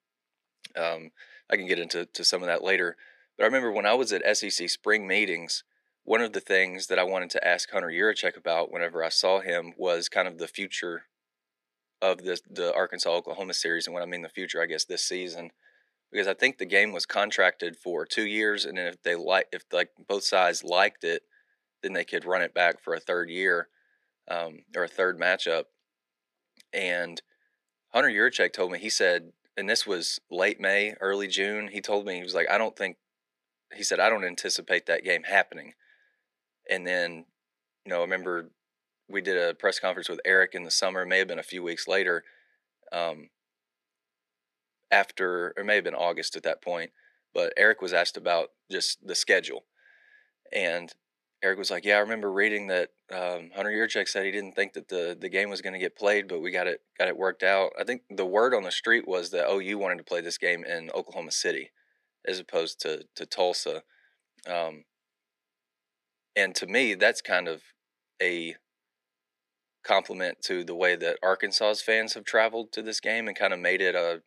I can get into to some of that later. But I remember when I was at SEC spring meetings, one of the things that I wanted to ask Hunter Yerichek about whenever I saw him was kind of the future of the, the Arkansas Oklahoma series. And when I mean the future, I guess this season. Because I think the game was contracted for two years, and then if they li- if, like, if both sides liked it, then they could run it back for a third year um, or a third matchup. And Hunter Yurecek told me he said, and this was late May, early June. He told me he was like, I don't think he said I don't anticipate that game happening. And then, you know, I remember we did a press conference with Eric in the summer. It may have been a few weeks later. Um, after it may have been August at that point, but Eric was asked about just the schedule. And Eric was like, Yeah, I remember reading that um, Hunter Yurchek said he didn't think that the the game was gonna get played, but we got it got it worked out. I think the word on the street was that oh you wanted to play this game in Oklahoma City as opposed to to Tulsa. Um and to me that's kind of a compliment to the way that Arkansas's fans have traveled to this game and kind of made it a